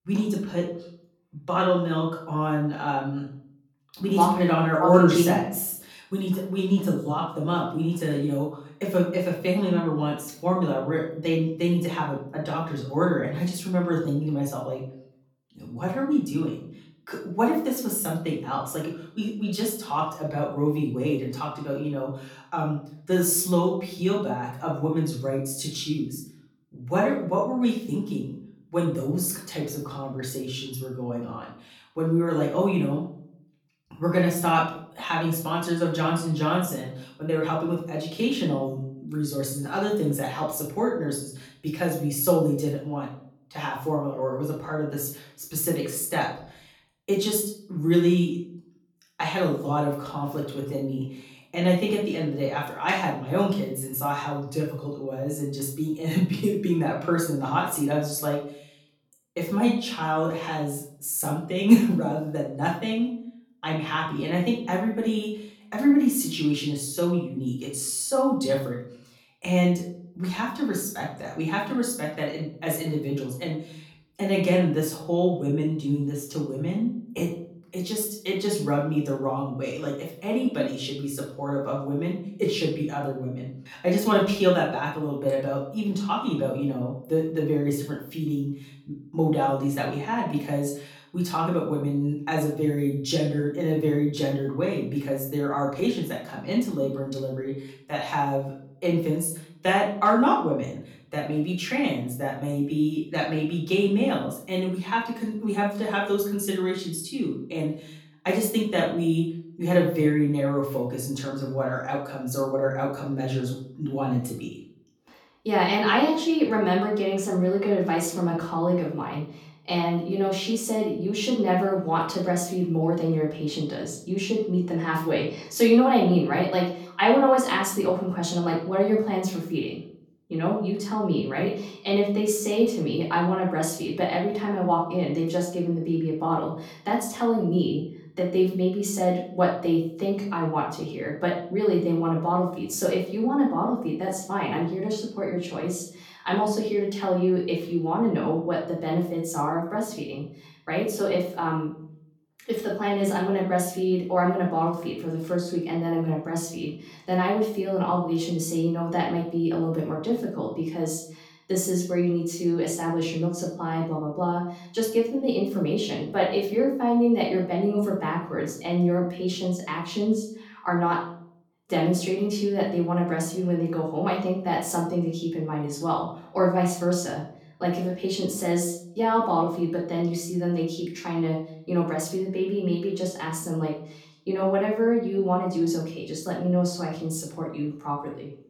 we need to put bottle milk on um we need lock- to put it on our order cookie. sets. We need to we need to lock them up. We need to, you know, if a if a family member wants formula, they, they need to have a, a doctor's order. And I just remember thinking to myself, like, what are we doing? What if this was something else? Like we, we just talked about Roe v. Wade and talked about, you know, um, the slow peelback of women's rights to choose. What are, what were we thinking when those types of conversations were going on? When we were like, oh, you know. We're going to stop having sponsors of Johnson Johnson when they were helping with educational resources and other things that help support nurses because we solely didn't want to have formula or it was a part of this specific step. It just really, I had a lot of conflict within me. And I think at the end of the day, after I had my own kids and saw how difficult it was and just being, and being that person in the hot seat, I was just like, if my child has something rather than nothing, i'm happy and i think everybody everybody's situation is so unique it's so different and we have to respect that we have to respect that in, as individuals and and again this whole women doing this to women it just it just rubbed me the wrong way like if anybody should be supportive of women it should be other women i just want to peel that back a little bit about even talking about you know the the various different feeding modalities that we had because we talk about women as a very gendered in a very gendered way because there are patients that come into labor and delivery that have infants that are not women that may be trans that may be that may be gay males and we have to con- we have to have those considerations too and i just think that we we had a very narrow focus in terms of what our outcomes or what our outcome measures wanted to be yeah and i actually remember getting some really good advice from a colleague of mine and you know she said you should never want to breastfeed more than your patient does you should meet them halfway so you know what i mean right like i would always ask the open question i'm like what are your plans for feeding you know you tell me right and if they say to me i want to breastfeed but every time i walk in they've just given the baby a bottle that's telling me that they've maybe said what they think I want to hear but really they want a bottle feed. So if you want a bottle feed that's fine. I'm here to support your choice. I'm also here to tell you if you want to know what the benefits are of breastfeeding, right? So if um if the plan is I'm going to breastfeed or I'm going to bottle feed for the first week and then I'm going to breastfeed, then I would feel an obligation to say, you know, that might be a little bit more difficult because this is where you need to establish your milk supply, blah, blah, blah. Just give them the information. But if you're finding that you're bending over backwards and your patient's actions are not demonstrating to you that they want to breastfeed when they go home, I think that's something to keep in mind as well, or vice versa like if a patient says yeah I'll bottle feed but then you see them they keep trying to you know breastfeed the baby maybe just ask them like you know whatever you want to do is okay just let me know so I can support you properly